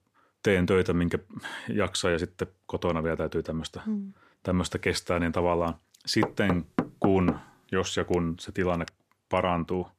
teen töitä, minkä jaksaa ja sitten kotona vielä täytyy tämmöistä kestää. Niin tavallaan sitten kun, jos ja kun se tilanne parantuu